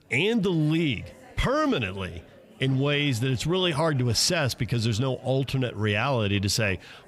and the league permanently in ways that it's really hard to assess because there's no alternate reality to say,